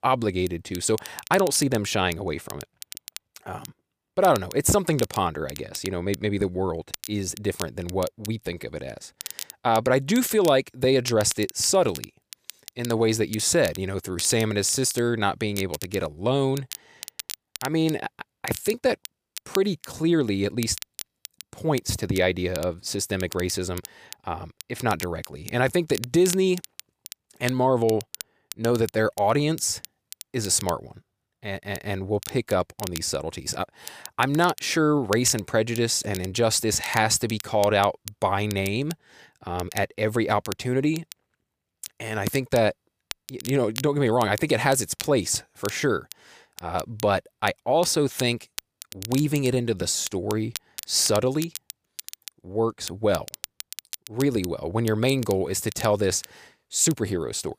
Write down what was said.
obligated to. So I don't see them shying away from it. Um, but I don't know. It's something to ponder, I guess. You know, maybe the world is different than what we think of it as. Uh, but I do feel like they addressed it subtly. In the ways that you said, you know, through Sam and his sister not being able to get a loan. I mean, I think that pretty clearly at least points to the idea of systemic racism, um, if not directly. And I think that Disney and Marvel know that their audience is a smart one and, and, and will pick up on these subtleties. I, I'm not sure race and prejudice and injustice has to be called out by name um, at every opportunity. And I think that, you know, don't get me wrong, I think it has its place, for sure. Uh, but I also think weaving it into the story subtly works well. Really well. When your main goal is to tell this superhero